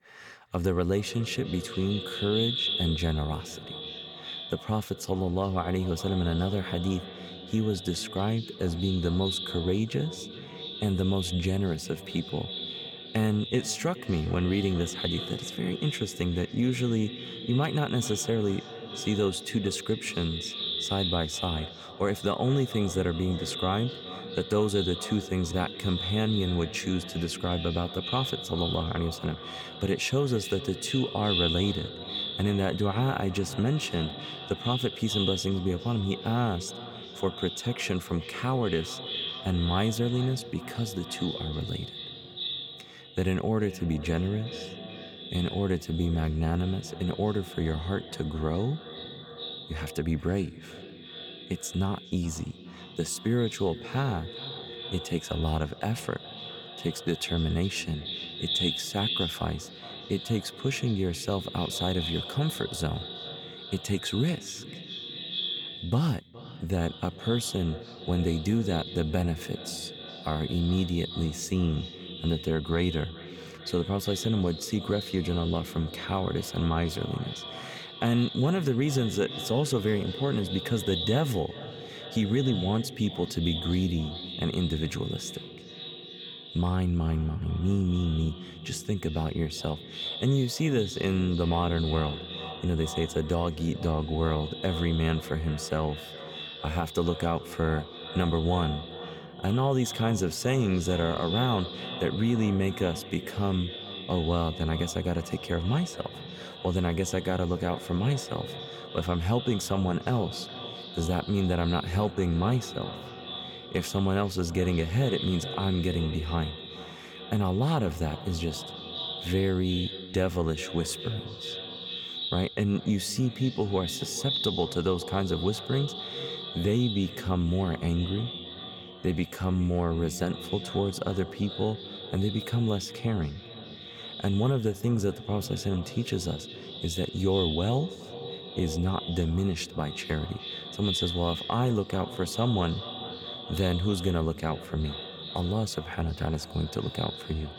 of the relationship between courage and generosity. The Prophet Sallallahu Alaihi Wasallam in another hadith, he was described as being the most courageous and the most generous of people. And it struck me when reading this hadith that it's very interesting that usually you might not necessarily. See those two descriptions side by side. Or if the only things that are being described, that those are the two things that companion would choose to describe about the Prophet Sallallahu Alaihi Wasallam. But it shows us that the two are related. And in that dua I just mentioned, the Prophet, peace and blessings be upon him, he asked for protection from cowardice and miserliness because the two are related. That in order to be generous, In order to be magnanimous, in order for your heart to grow, you have to be brave. It's not easy. The spiritual path, it takes a lot of effort, takes determination, it takes sacrifice, it takes pushing yourself outside of your comfort zone, it takes risk. But that a person, when they do that, the benefits are immediately seen and that they're greater. So the Prophet said him would seek refuge in Allah from cowardice and miserliness. And one of the reasons that it's also very important is because the devil, he really wants people to be greedy and individualistic. Mind, mine, mine, mine mm-hmm. me, me, me. Just think about yourself. And you see this in the modern world. You know, they say it's a dog eat dog world, every man for himself. I have to look out for number one and all these kinds of sayings that are around that really make us become, "Oh well, then I guess I got to take care of myself. Well, then I guess I got to look out for myself. Well if I'm helping someone else, does that mean that I'm not helping myself? If someone else is getting ahead, it means I'm getting behind. And a lot of that is just very devilish whisperings. right? And you see people who are susceptible to those kinds of whisperings, they become more angry. They become more resentful towards other people and they become less caring. And one of the things that the Prophet teaches us is that your wealth is not diminished by charity. Someone says, well, if I look out for someone, then who's going to look out for me? Allah subhanahu wa ta'ala is going to look out for you.